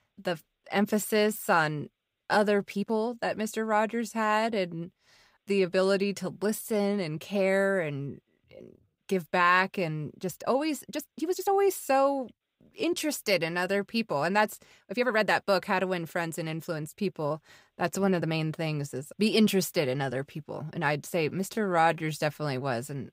the emphasis on other people that Mister Rogers had, and the ability to listen and care and give back and just always just he was just always so interested in other people and that's if you ever read that book how to win friends and influence people that's one of the main things is be interested in other people and i'd say mr rogers definitely was and